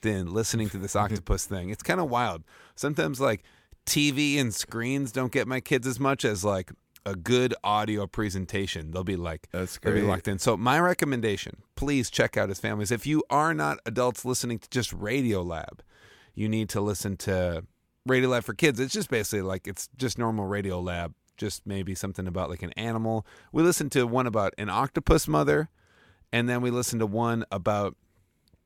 in listening to this octopus thing it's kind of wild sometimes like tv and screens don't get my kids as much as like a good audio presentation they'll be like That's great. they'll be locked in. So my recommendation, please check out his families. If you are not adults listening to just Radio Lab, you need to listen to Radio Lab for Kids. It's just basically like it's just normal Radio Lab, just maybe something about like an animal. We listened to one about an octopus mother and then we listened to one about